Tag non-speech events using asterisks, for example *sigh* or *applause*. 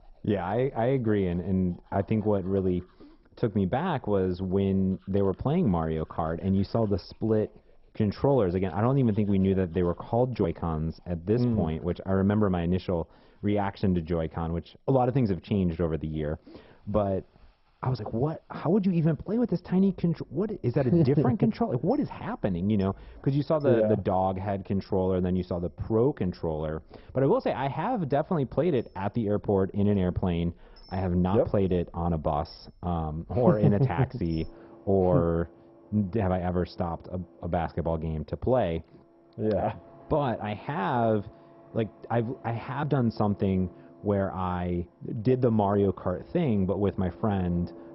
Yeah, I, I agree. And and I think what really took me back was when they were playing Mario Kart and you saw the split controllers. Again, I don't even think we knew that they were called Joy-Cons at this mm. point, which I remember my initial reaction to Joy-Con, which a lot of things have changed over the year. But I was like, "What? How would you even play with this tiny control? What is that? A different *laughs* control? Like, what is happening? You know, because you saw the yeah. the dog head controller, and then you saw the pro controller. But I will say, I have definitely played it at the airport in an airplane. I have not yep. played it on a bus um, or in a taxi, *laughs* or have I ever stopped a, a basketball game to play? Yeah, but I have like i've i have done something where i did the mario kart thing but with my friend